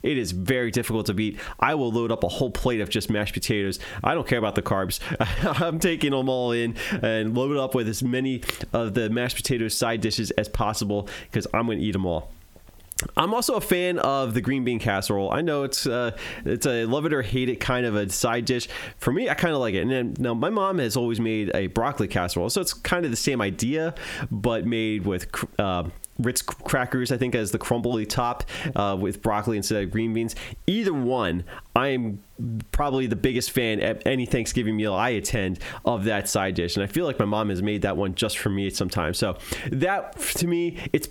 it is very difficult to beat. I will load up a whole plate of just mashed potatoes. I don't care about the carbs. I'm taking them all in and load it up with as many of the mashed potatoes side dishes as possible because I'm going to eat them all. I'm also a fan of the green bean casserole. I know it's uh, it's a love it or hate it kind of a side dish. For me, I kind of like it. And then, now my mom has always made a broccoli casserole, so it's kind of the same idea, but made with cr- uh, Ritz crackers, I think, as the crumbly top uh, with broccoli instead of green beans. Either one, I'm probably the biggest fan at any thanksgiving meal i attend of that side dish and i feel like my mom has made that one just for me at some time. so that to me it's